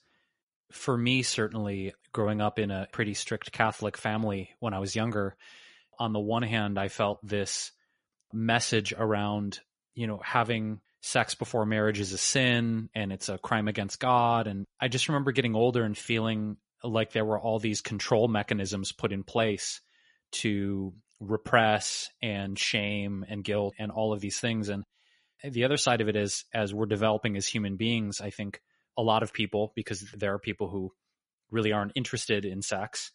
for me, certainly growing up in a pretty strict Catholic family when I was younger. On the one hand, I felt this message around, you know, having sex before marriage is a sin and it's a crime against God. And I just remember getting older and feeling like there were all these control mechanisms put in place to repress and shame and guilt and all of these things. And the other side of it is, as we're developing as human beings, I think a lot of people, because there are people who really aren't interested in sex,